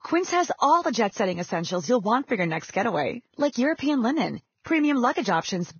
Quince has all the jet-setting essentials you'll want for your next getaway, like European linen, premium luggage options,